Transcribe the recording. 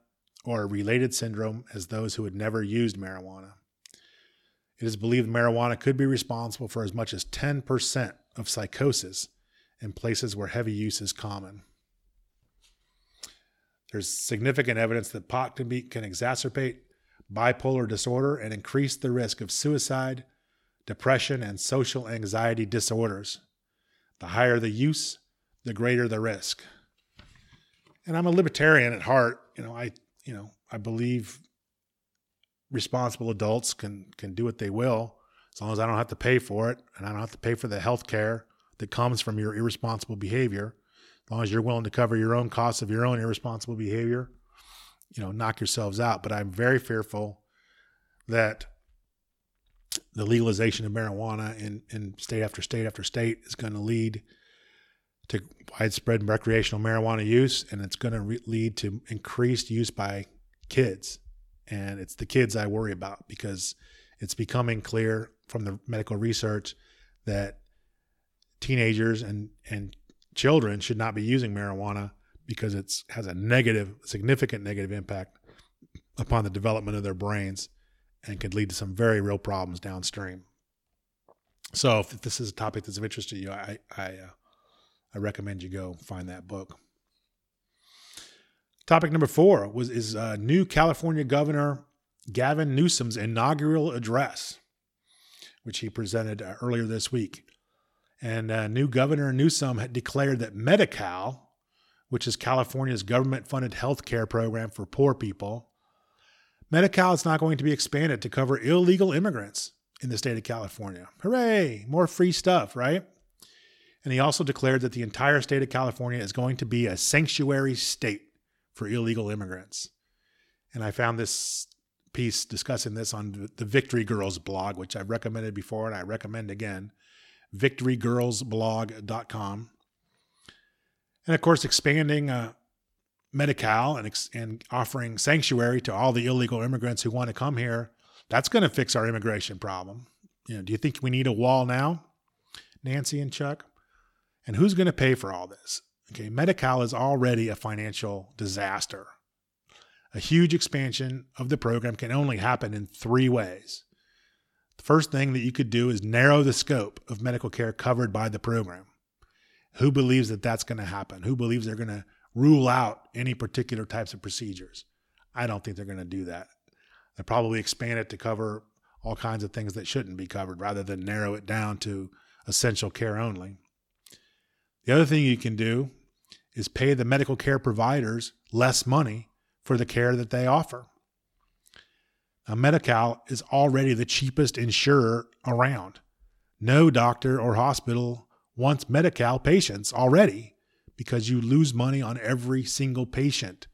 or a related syndrome as those who had never used marijuana. It is believed marijuana could be responsible for as much as 10%. Of psychosis in places where heavy use is common. There's significant evidence that pot can be can exacerbate bipolar disorder and increase the risk of suicide, depression, and social anxiety disorders. The higher the use, the greater the risk. And I'm a libertarian at heart. You know, I, you know, I believe responsible adults can can do what they will. As long as I don't have to pay for it and I don't have to pay for the health care that comes from your irresponsible behavior, as long as you're willing to cover your own costs of your own irresponsible behavior, you know, knock yourselves out. But I'm very fearful that the legalization of marijuana in, in state after state after state is going to lead to widespread recreational marijuana use and it's going to re- lead to increased use by kids. And it's the kids I worry about because it's becoming clear from the medical research that teenagers and, and children should not be using marijuana because it has a negative significant negative impact upon the development of their brains and could lead to some very real problems downstream so if this is a topic that's of interest to you i, I, uh, I recommend you go find that book topic number four was is a uh, new california governor Gavin Newsom's inaugural address, which he presented uh, earlier this week. And uh, new governor Newsom had declared that Medi-Cal, which is California's government-funded health care program for poor people, Medi-Cal is not going to be expanded to cover illegal immigrants in the state of California. Hooray! More free stuff, right? And he also declared that the entire state of California is going to be a sanctuary state for illegal immigrants. And I found this piece discussing this on the victory girls blog which i've recommended before and i recommend again victorygirlsblog.com and of course expanding uh, medical and, ex- and offering sanctuary to all the illegal immigrants who want to come here that's going to fix our immigration problem you know, do you think we need a wall now nancy and chuck and who's going to pay for all this okay medical is already a financial disaster a huge expansion of the program can only happen in three ways. The first thing that you could do is narrow the scope of medical care covered by the program. Who believes that that's gonna happen? Who believes they're gonna rule out any particular types of procedures? I don't think they're gonna do that. They'll probably expand it to cover all kinds of things that shouldn't be covered rather than narrow it down to essential care only. The other thing you can do is pay the medical care providers less money. For the care that they offer, Medi Cal is already the cheapest insurer around. No doctor or hospital wants Medi patients already because you lose money on every single patient.